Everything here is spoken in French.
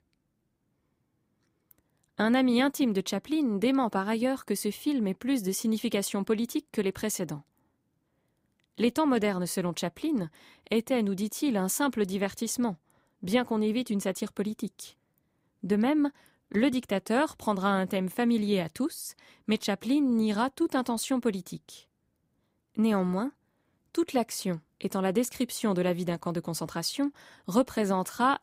Un ami intime de Chaplin dément par ailleurs que ce film ait plus de signification politique que les précédents. Les temps modernes, selon Chaplin, étaient, nous dit il, un simple divertissement, bien qu'on évite une satire politique. De même, le dictateur prendra un thème familier à tous, mais Chaplin niera toute intention politique. Néanmoins, toute l'action, étant la description de la vie d'un camp de concentration, représentera